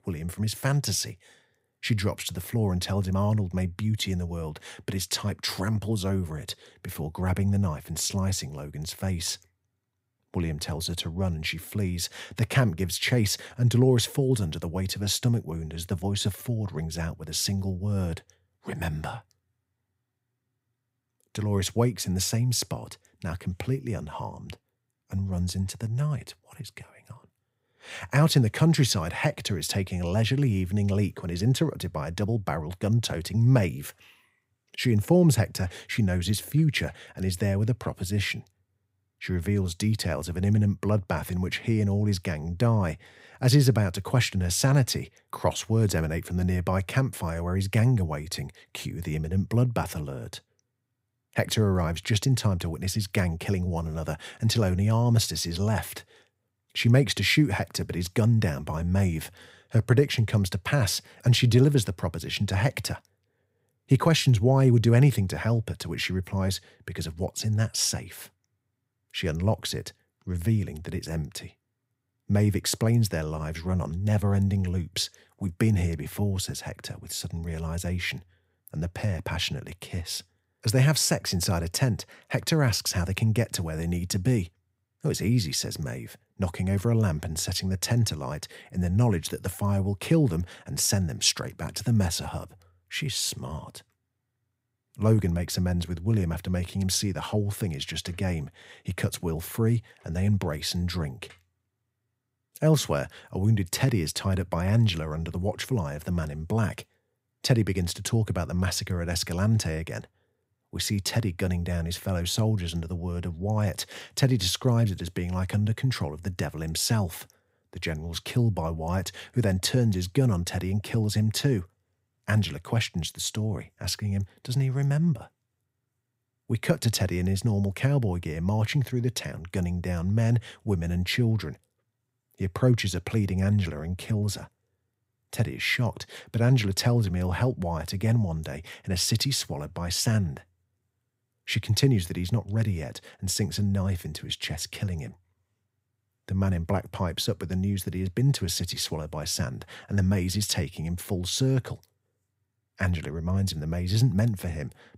william from his fantasy. she drops to the floor and tells him arnold made beauty in the world, but his type tramples over it before grabbing the knife and slicing logan's face. william tells her to run and she flees. the camp gives chase and dolores falls under the weight of her stomach wound as the voice of ford rings out with a single word: remember. Dolores wakes in the same spot, now completely unharmed, and runs into the night. What is going on? Out in the countryside, Hector is taking a leisurely evening leak when is interrupted by a double barreled gun toting Maeve. She informs Hector she knows his future and is there with a proposition. She reveals details of an imminent bloodbath in which he and all his gang die. As he is about to question her sanity, crosswords emanate from the nearby campfire where his gang are waiting, cue the imminent bloodbath alert. Hector arrives just in time to witness his gang killing one another until only armistice is left. She makes to shoot Hector, but is gunned down by Maeve. Her prediction comes to pass, and she delivers the proposition to Hector. He questions why he would do anything to help her, to which she replies, Because of what's in that safe. She unlocks it, revealing that it's empty. Maeve explains their lives run on never ending loops. We've been here before, says Hector with sudden realization, and the pair passionately kiss. As they have sex inside a tent, Hector asks how they can get to where they need to be. Oh, it's easy, says Maeve, knocking over a lamp and setting the tent alight in the knowledge that the fire will kill them and send them straight back to the Mesa hub. She's smart. Logan makes amends with William after making him see the whole thing is just a game. He cuts Will free and they embrace and drink. Elsewhere, a wounded Teddy is tied up by Angela under the watchful eye of the man in black. Teddy begins to talk about the massacre at Escalante again. We see Teddy gunning down his fellow soldiers under the word of Wyatt. Teddy describes it as being like under control of the devil himself. The general's killed by Wyatt, who then turns his gun on Teddy and kills him too. Angela questions the story, asking him, doesn't he remember? We cut to Teddy in his normal cowboy gear marching through the town, gunning down men, women, and children. He approaches a pleading Angela and kills her. Teddy is shocked, but Angela tells him he'll help Wyatt again one day in a city swallowed by sand. She continues that he's not ready yet and sinks a knife into his chest, killing him. The man in black pipes up with the news that he has been to a city swallowed by sand and the maze is taking him full circle. Angela reminds him the maze isn't meant for him,